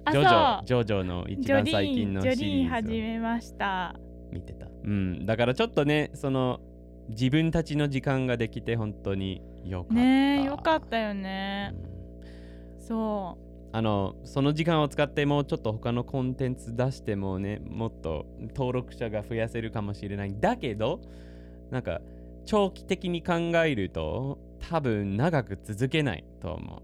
ジョジョジョジョの一番最近のシリージ。見てた,ジョリー始めました。うん、だからちょっとねその自分たちの時間ができて本当によかったねす。よかったよね。うん、そう。あのその時間を使ってもうちょっと他のコンテンツ出してもねもっと登録者が増やせるかもしれないんだけどなんか。長期的に考えると多分長く続けないと思